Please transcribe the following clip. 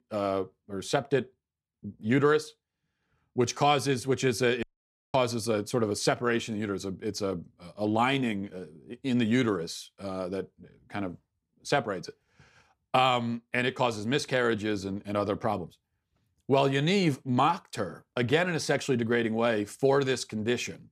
uh, or septate uterus, which causes which is a causes a sort of a separation of the uterus. It's a, a lining in the uterus uh, that kind of. Separates it. Um, and it causes miscarriages and, and other problems. Well, Yaniv mocked her, again, in a sexually degrading way, for this condition